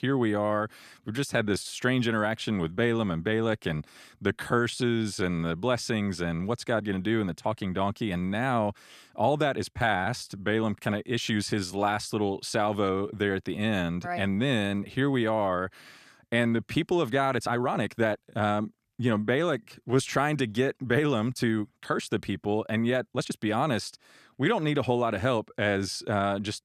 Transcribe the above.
we are, we've just had this strange interaction with Balaam and Balak and the curses and the blessings and what's God gonna do and the talking donkey. And now all that is passed. Balaam kind of issues his last little salvo there at the end. Right. And then here we are, and the people of God, it's ironic that, um, you know, Balak was trying to get Balaam to curse the people. And yet, let's just be honest, we don't need a whole lot of help as uh, just